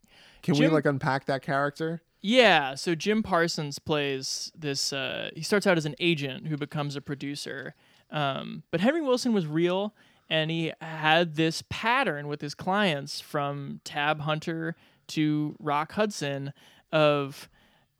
Can we like unpack that character? Yeah. So Jim Parsons plays this, uh, he starts out as an agent who becomes a producer, Um, but Henry Wilson was real. And he had this pattern with his clients from Tab Hunter to Rock Hudson of